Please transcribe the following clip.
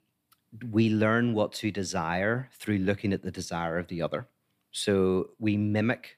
we learn what to desire through looking at the desire of the other. So we mimic